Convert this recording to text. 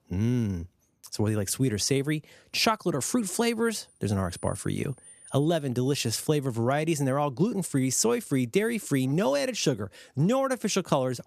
Mmm. So whether you like sweet or savory, chocolate or fruit flavors, there's an RX bar for you. Eleven delicious flavor varieties, and they're all gluten-free, soy-free, dairy-free, no added sugar, no artificial colors,